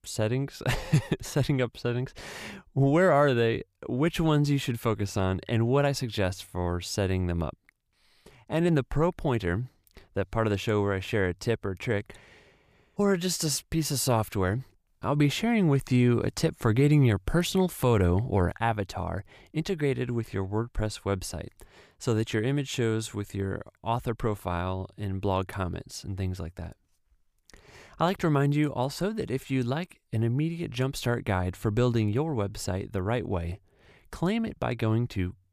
settings? setting up settings? Where are they? Which ones you should focus on? And what I suggest for setting them up. And in the pro pointer, that part of the show where I share a tip or trick, or just a piece of software, I'll be sharing with you a tip for getting your personal photo or avatar integrated with your WordPress website so that your image shows with your author profile and blog comments and things like that. I'd like to remind you also that if you'd like an immediate jumpstart guide for building your website the right way, claim it by going to